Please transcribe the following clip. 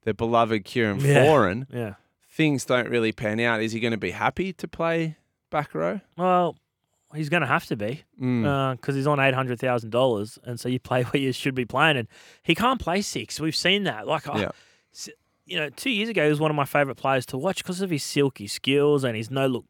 their beloved Kieran yeah, Foran. Yeah. Things don't really pan out. Is he going to be happy to play back row? Well, he's going to have to be because mm. uh, he's on $800,000, and so you play where you should be playing, and he can't play six. We've seen that. Like, I. Yeah. You know, two years ago, he was one of my favourite players to watch because of his silky skills and his no look